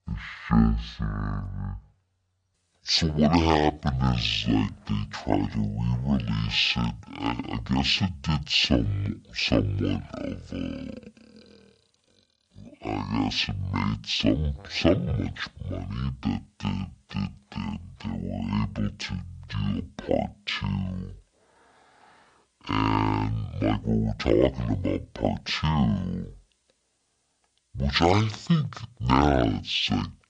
it's just a movie. So what happened is like they tried to re-release it. I guess it did some somewhat of a I guess it made some so much money that they, they, they were able to do a part two. And like when we're talking about part two, which I think now it's like